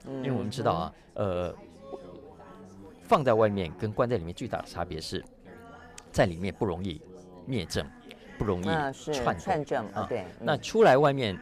因为我们知道啊，嗯、呃，放在外面跟关在里面最大的差别是在里面不容易。灭证不容易串、啊，串串证啊，对、嗯。那出来外面